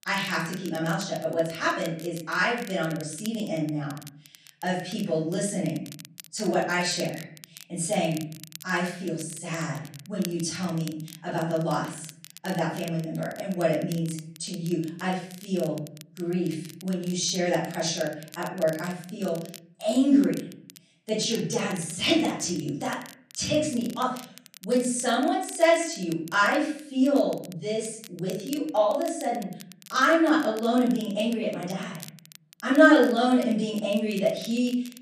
i have to keep my mouth shut but what's happened is i've been on the receiving end now of people listening to what i share and saying i feel sad when you tell me about the loss of that family member and what it means to you i feel grief when you share that pressure at work i feel angry that your dad said that to you that takes me off when someone says to you, I feel this with you, all of a sudden, I'm not alone in being angry at my dad. I'm not alone in being angry that he